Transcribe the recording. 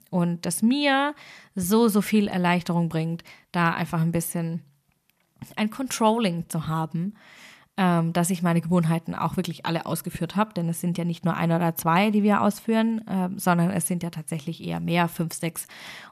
und das mir so, so viel Erleichterung bringt, da einfach ein bisschen ein Controlling zu haben. Dass ich meine Gewohnheiten auch wirklich alle ausgeführt habe, denn es sind ja nicht nur ein oder zwei, die wir ausführen, sondern es sind ja tatsächlich eher mehr, fünf, sechs